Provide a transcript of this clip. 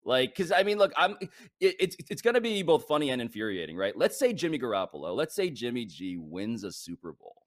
Like, because I mean, look, I'm it, it's it's going to be both funny and infuriating, right? Let's say Jimmy Garoppolo, let's say Jimmy G wins a Super Bowl.